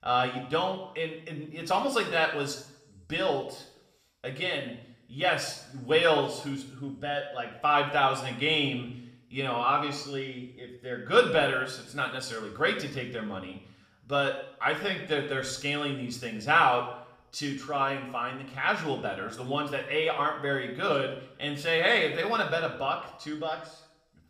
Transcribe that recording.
uh, you don't. And, and it's almost like that was built. Again, yes, whales who who bet like five thousand a game. You know, obviously, if they're good bettors, it's not necessarily great to take their money. But I think that they're scaling these things out to try and find the casual bettors, the ones that A aren't very good, and say, hey, if they want to bet a buck, two bucks,